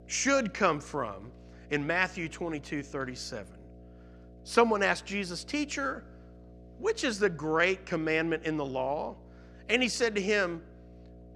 should come from, in Matthew 22 37. Someone asked Jesus' teacher, which is the great commandment in the law? And he said to him,